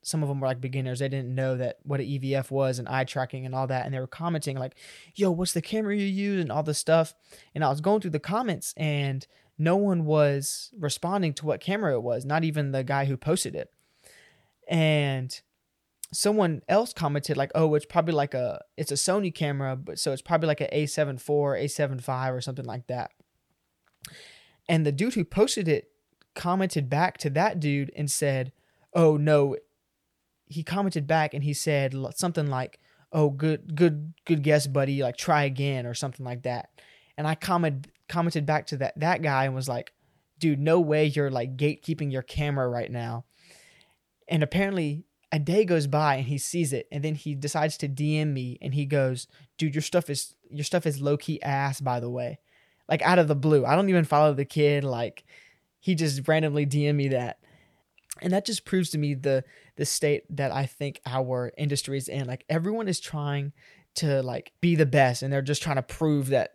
some of them were like beginners. They didn't know that what an EVF was and eye tracking and all that. And they were commenting, like, yo, what's the camera you use? and all this stuff. And I was going through the comments and no one was responding to what camera it was, not even the guy who posted it. And someone else commented, like, oh, it's probably like a it's a Sony camera, but so it's probably like an A74, 7 A75, or something like that. And the dude who posted it, commented back to that dude and said oh no he commented back and he said something like oh good good good guess buddy like try again or something like that and i commented commented back to that that guy and was like dude no way you're like gatekeeping your camera right now and apparently a day goes by and he sees it and then he decides to dm me and he goes dude your stuff is your stuff is low-key ass by the way like out of the blue i don't even follow the kid like he just randomly DM me that. And that just proves to me the, the state that I think our industry is in. Like everyone is trying to like be the best and they're just trying to prove that,